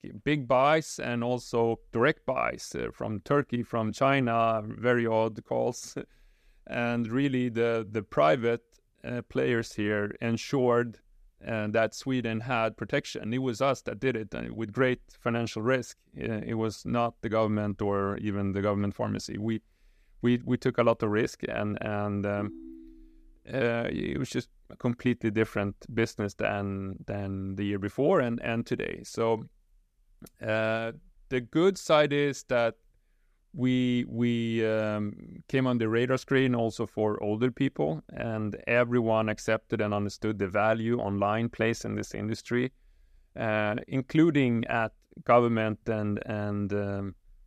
big buys and also direct buys from Turkey, from China, very odd calls. And really, the the private uh, players here ensured uh, that Sweden had protection. It was us that did it, uh, with great financial risk. Uh, it was not the government or even the government pharmacy. We we, we took a lot of risk, and and um, uh, it was just a completely different business than than the year before and and today. So uh, the good side is that we, we um, came on the radar screen also for older people and everyone accepted and understood the value online place in this industry uh, including at government and, and um,